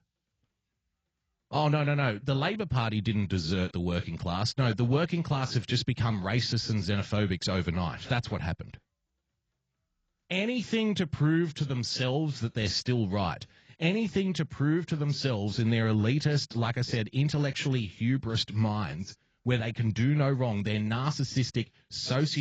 oh no no no the labour party didn't desert the working class no the working class have just become racists and xenophobics overnight that's what happened anything to prove to themselves that they're still right anything to prove to themselves in their elitist like i said intellectually hubrist minds where they can do no wrong their narcissistic